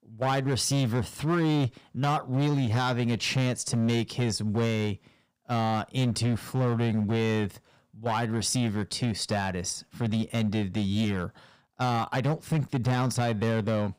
Wide receiver three, not really having a chance to make his way uh, into flirting with wide receiver two status for the end of the year. Uh, I don't think the downside there, though,